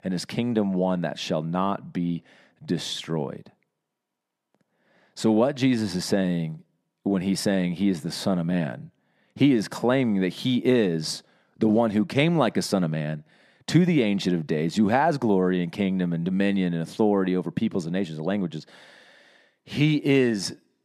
and his kingdom one that shall not be destroyed. So, what Jesus is saying when he's saying he is the Son of Man, he is claiming that he is. The one who came like a son of man, to the ancient of days, who has glory and kingdom and dominion and authority over peoples and nations and languages, he is